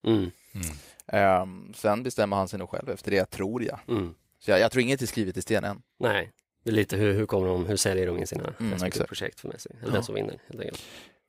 Mm. Mm. Um, sen bestämmer han sig nog själv efter det, tror jag. Mm. Så jag, jag tror inget är skrivet i stenen än. Nej, det är lite hur, hur kommer de, hur säljer de in sina mm, projekt för med sig, den ja. som vinner helt enkelt.